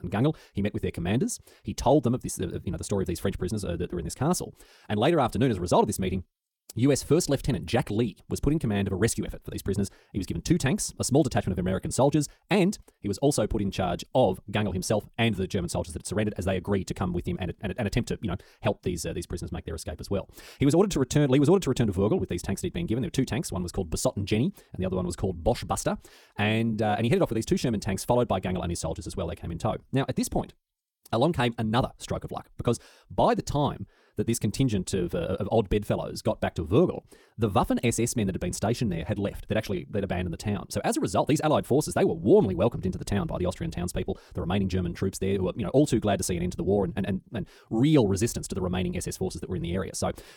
And Gangel, he met with their commanders. He told them of this, uh, of, you know, the story of these French prisoners uh, that were in this castle. And later afternoon, as a result of this meeting, US First Lieutenant Jack Lee was put in command of a rescue effort for these prisoners. He was given two tanks, a small detachment of American soldiers, and he was also put in charge of Gangel himself and the German soldiers that had surrendered, as they agreed to come with him and, and, and attempt to, you know, help these uh, these prisoners make their escape as well. He was ordered to return. Lee was ordered to return to Virgil with these tanks that he'd been given. There were two tanks. One was called Besotten and Jenny, and the other one was called Bosch Buster, and uh, and he headed off with these two Sherman tanks, followed by Gangel and his soldiers as well. They came in tow. Now at this point. Along came another stroke of luck because, by the time that this contingent of uh, of odd bedfellows got back to Virgil, the Waffen SS men that had been stationed there had left. They'd actually they'd abandoned the town. So as a result, these Allied forces they were warmly welcomed into the town by the Austrian townspeople, the remaining German troops there who were you know all too glad to see an end to the war and and and and real resistance to the remaining SS forces that were in the area. So.